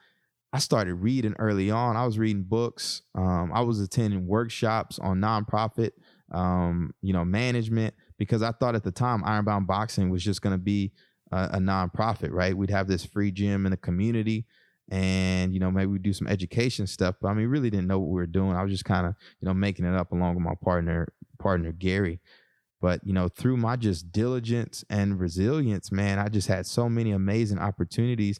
I started reading early on. I was reading books. Um, I was attending workshops on nonprofit, um, you know, management because I thought at the time Ironbound Boxing was just going to be a, a nonprofit, right? We'd have this free gym in the community. And you know maybe we do some education stuff. But I mean, really didn't know what we were doing. I was just kind of you know making it up along with my partner, partner Gary. But you know through my just diligence and resilience, man, I just had so many amazing opportunities